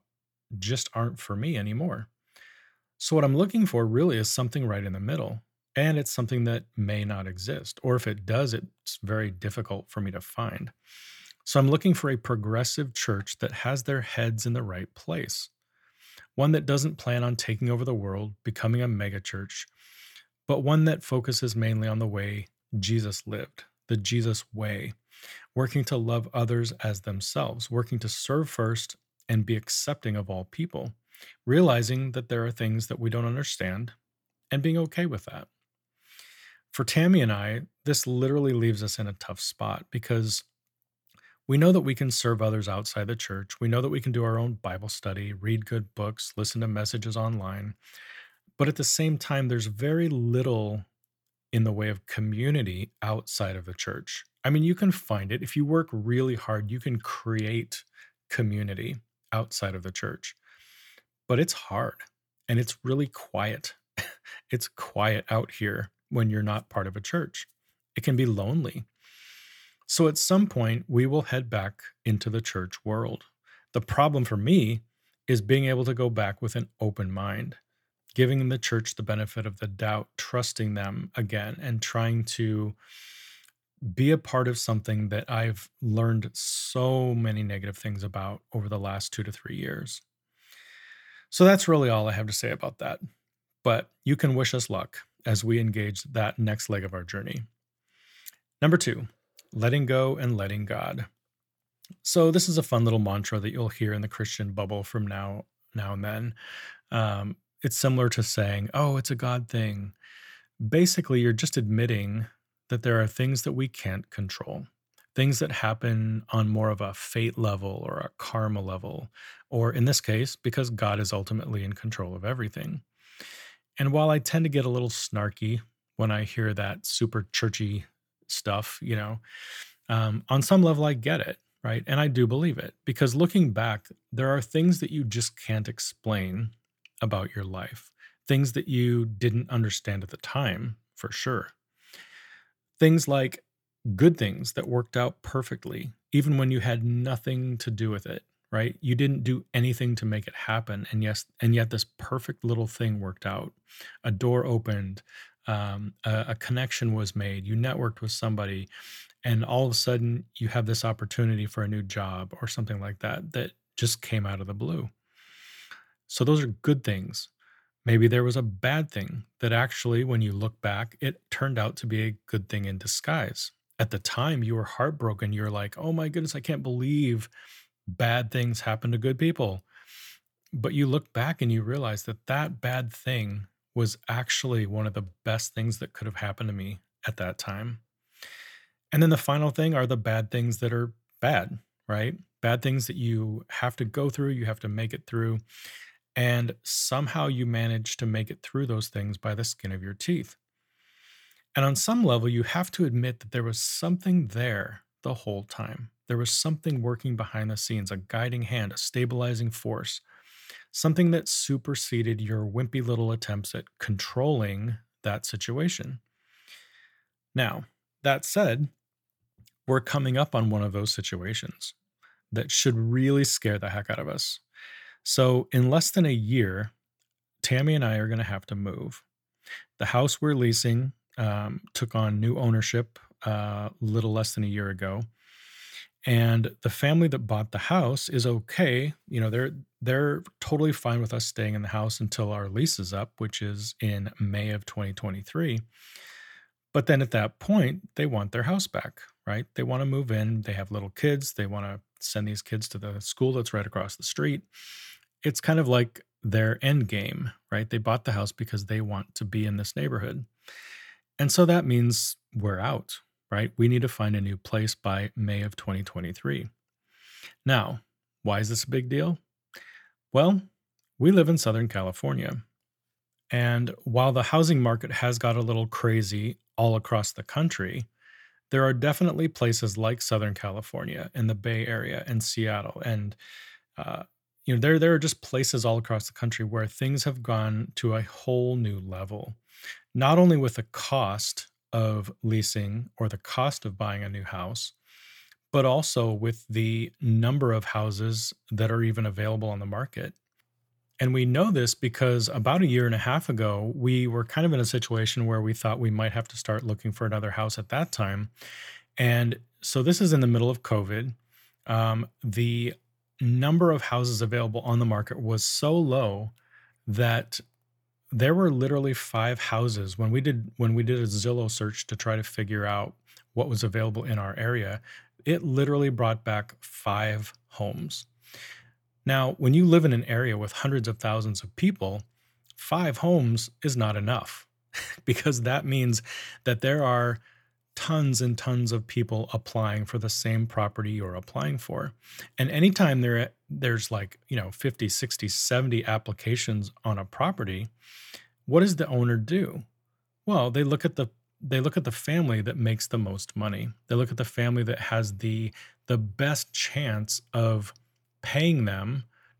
just aren't for me anymore. So, what I'm looking for really is something right in the middle. And it's something that may not exist. Or if it does, it's very difficult for me to find. So, I'm looking for a progressive church that has their heads in the right place. One that doesn't plan on taking over the world, becoming a megachurch, but one that focuses mainly on the way Jesus lived, the Jesus way, working to love others as themselves, working to serve first and be accepting of all people. Realizing that there are things that we don't understand and being okay with that. For Tammy and I, this literally leaves us in a tough spot because we know that we can serve others outside the church. We know that we can do our own Bible study, read good books, listen to messages online. But at the same time, there's very little in the way of community outside of the church. I mean, you can find it. If you work really hard, you can create community outside of the church. But it's hard and it's really quiet. It's quiet out here when you're not part of a church. It can be lonely. So, at some point, we will head back into the church world. The problem for me is being able to go back with an open mind, giving the church the benefit of the doubt, trusting them again, and trying to be a part of something that I've learned so many negative things about over the last two to three years so that's really all i have to say about that but you can wish us luck as we engage that next leg of our journey number two letting go and letting god so this is a fun little mantra that you'll hear in the christian bubble from now now and then um, it's similar to saying oh it's a god thing basically you're just admitting that there are things that we can't control Things that happen on more of a fate level or a karma level, or in this case, because God is ultimately in control of everything. And while I tend to get a little snarky when I hear that super churchy stuff, you know, um, on some level I get it, right? And I do believe it because looking back, there are things that you just can't explain about your life, things that you didn't understand at the time, for sure. Things like, good things that worked out perfectly even when you had nothing to do with it right you didn't do anything to make it happen and yes and yet this perfect little thing worked out a door opened um, a, a connection was made you networked with somebody and all of a sudden you have this opportunity for a new job or something like that that just came out of the blue so those are good things maybe there was a bad thing that actually when you look back it turned out to be a good thing in disguise at the time, you were heartbroken. You're like, oh my goodness, I can't believe bad things happen to good people. But you look back and you realize that that bad thing was actually one of the best things that could have happened to me at that time. And then the final thing are the bad things that are bad, right? Bad things that you have to go through, you have to make it through. And somehow you manage to make it through those things by the skin of your teeth. And on some level, you have to admit that there was something there the whole time. There was something working behind the scenes, a guiding hand, a stabilizing force, something that superseded your wimpy little attempts at controlling that situation. Now, that said, we're coming up on one of those situations that should really scare the heck out of us. So, in less than a year, Tammy and I are going to have to move. The house we're leasing. Um, took on new ownership a uh, little less than a year ago, and the family that bought the house is okay. You know, they're they're totally fine with us staying in the house until our lease is up, which is in May of 2023. But then at that point, they want their house back, right? They want to move in. They have little kids. They want to send these kids to the school that's right across the street. It's kind of like their end game, right? They bought the house because they want to be in this neighborhood. And so that means we're out, right? We need to find a new place by May of 2023. Now, why is this a big deal? Well, we live in Southern California, and while the housing market has got a little crazy all across the country, there are definitely places like Southern California and the Bay Area and Seattle, and uh, you know there there are just places all across the country where things have gone to a whole new level. Not only with the cost of leasing or the cost of buying a new house, but also with the number of houses that are even available on the market. And we know this because about a year and a half ago, we were kind of in a situation where we thought we might have to start looking for another house at that time. And so this is in the middle of COVID. Um, the number of houses available on the market was so low that there were literally 5 houses when we did when we did a zillow search to try to figure out what was available in our area it literally brought back 5 homes now when you live in an area with hundreds of thousands of people 5 homes is not enough because that means that there are tons and tons of people applying for the same property you're applying for and anytime at, there's like you know 50 60 70 applications on a property what does the owner do well they look at the they look at the family that makes the most money they look at the family that has the the best chance of paying them